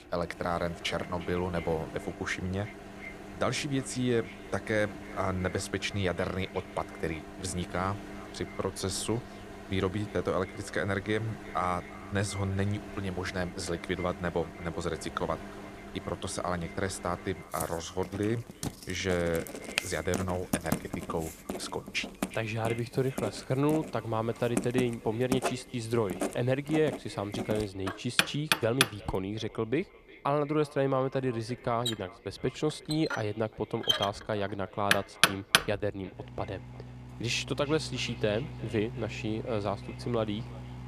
elektráren v Černobylu nebo ve Fukušimě. Další věcí je také nebezpečný jaderný odpad, který vzniká při procesu výrobí této elektrické energie a dnes ho není úplně možné zlikvidovat nebo, nebo zrecyklovat. I proto se ale některé státy rozhodly, že s jadernou energetikou skončí. Takže já bych to rychle schrnul, tak máme tady tedy poměrně čistý zdroj energie, jak si sám říkal, z nejčistších, velmi výkonných, řekl bych, ale na druhé straně máme tady rizika jednak z bezpečností a jednak potom otázka, jak nakládat s tím jaderným odpadem. Když to takhle slyšíte, vy, naši zástupci mladých,